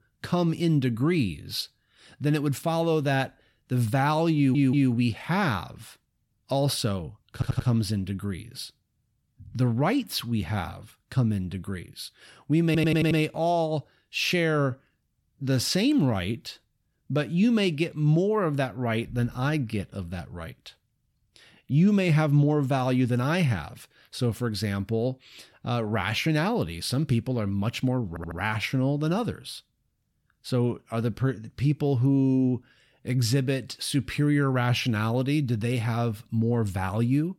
come in degrees, then it would follow that the value we have also comes in degrees. The rights we have. Come in degrees. We may all share the same right, but you may get more of that right than I get of that right. You may have more value than I have. So, for example, uh, rationality. Some people are much more rational than others. So, are the per- people who exhibit superior rationality, do they have more value